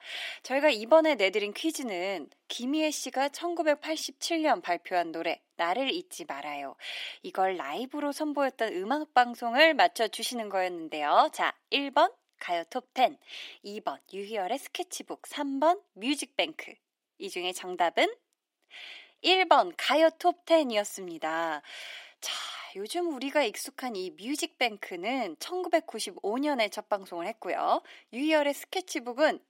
저희가 이번에 내드린 퀴즈는 김희애 씨가 1987년 발표한 노래 나를 잊지 말아요. 이걸 라이브로 선보였던 음악방송을 맞춰주시는 거였는데요. 자 1번 가요 톱 10, 2번 유희열의 스케치북, 3번 뮤직뱅크. 이 중에 정답은 1번 가요 톱 10이었습니다. 자, 요즘 우리가 익숙한 이 뮤직뱅크는 1995년에 첫 방송을 했고요. 유희열의 스케치북은